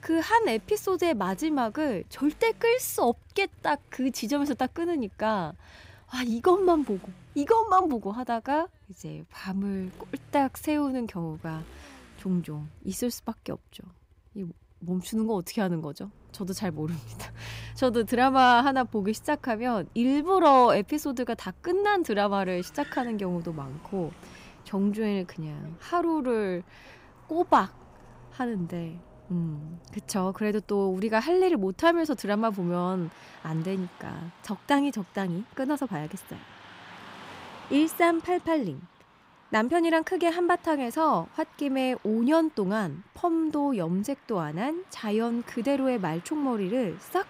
에피소드의 마지막을 절대 끌수 없게 딱그 지점에서 딱 끊으니까 아 이것만 보고 이것만 보고 하다가 이제 밤을 딱 세우는 경우가 종종 있을 수밖에 없죠. 이 멈추는 거 어떻게 하는 거죠? 저도 잘 모릅니다. 저도 드라마 하나 보기 시작하면 일부러 에피소드가 다 끝난 드라마를 시작하는 경우도 많고 정주행을 그냥 하루를 꼬박 하는데 음, 그렇죠. 그래도 또 우리가 할 일을 못하면서 드라마 보면 안 되니까 적당히 적당히 끊어서 봐야겠어요. 1388님 남편이랑 크게 한바탕 에서홧김에 5년 동안 펌도 염색도 안한 자연 그대로의 말총머리를